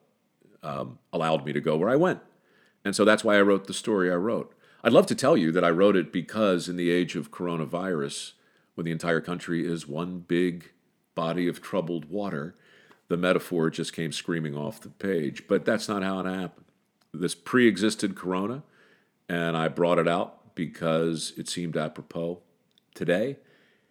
um, allowed me to go where I went. And so that's why I wrote the story I wrote. I'd love to tell you that I wrote it because, in the age of coronavirus, when the entire country is one big body of troubled water, the metaphor just came screaming off the page. But that's not how it happened. This pre existed corona, and I brought it out because it seemed apropos today.